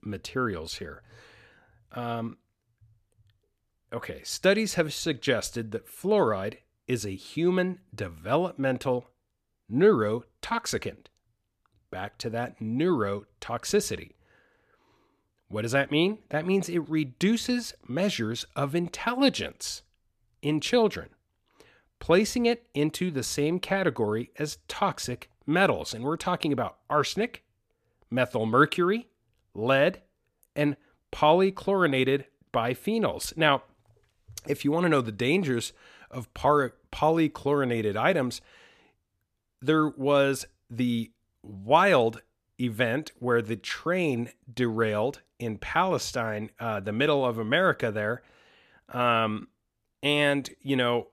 materials here. Um, okay, studies have suggested that fluoride is a human developmental neurotoxicant. Back to that neurotoxicity. What does that mean? That means it reduces measures of intelligence in children. Placing it into the same category as toxic metals. And we're talking about arsenic, methylmercury, lead, and polychlorinated biphenyls. Now, if you want to know the dangers of polychlorinated items, there was the wild event where the train derailed in Palestine, uh, the middle of America, there. Um, and, you know,